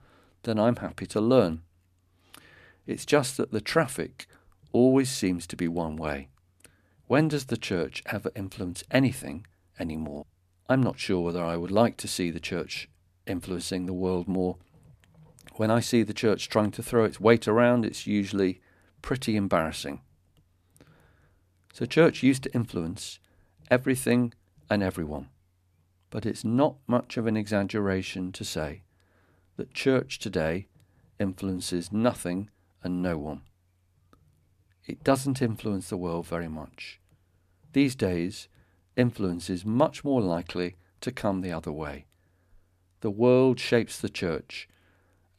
then I'm happy to learn. It's just that the traffic always seems to be one way. When does the church ever influence anything anymore? I'm not sure whether I would like to see the church influencing the world more. When I see the church trying to throw its weight around, it's usually pretty embarrassing. So, church used to influence everything and everyone. But it's not much of an exaggeration to say that church today influences nothing and no one. It doesn't influence the world very much. These days, influence is much more likely to come the other way. The world shapes the church